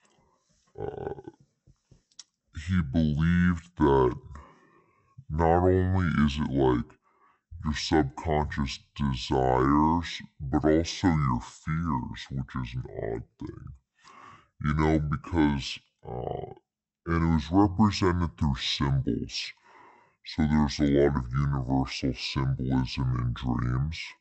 he believed that not only is it like your subconscious desires, but also your fears, which is an odd thing, you know, because, uh, and it was represented through symbols. So there's a lot of universal symbolism in dreams,